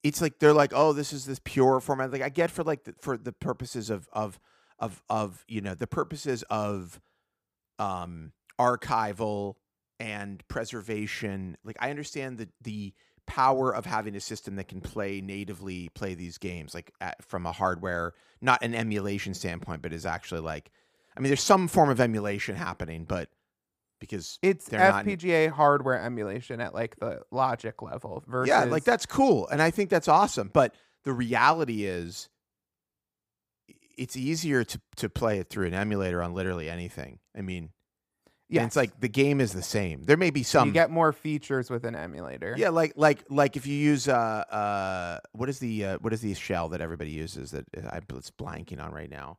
It's like they're like, oh, this is this pure format. Like I get for like the, for the purposes of, of of of you know the purposes of um archival and preservation. Like I understand the the power of having a system that can play natively play these games. Like at, from a hardware, not an emulation standpoint, but is actually like, I mean, there's some form of emulation happening, but. Because it's FPGA not... hardware emulation at like the logic level, versus yeah, like that's cool, and I think that's awesome. But the reality is, it's easier to to play it through an emulator on literally anything. I mean, yeah, it's like the game is the same. There may be some so you get more features with an emulator. Yeah, like like like if you use uh uh what is the uh, what is the shell that everybody uses that I'm blanking on right now.